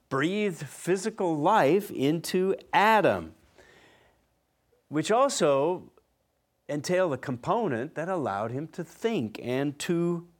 breathed physical life into Adam, which also entail the component that allowed him to think and to